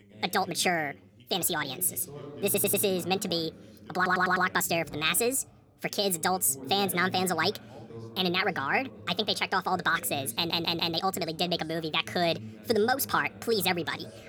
adult, mature fantasy audiences. This is meant to be a blockbuster for the masses, for kids, adults, fans, non fans alike. And in that regard, I think they checked off all the boxes and they ultimately did make a movie that could for the most part please everybody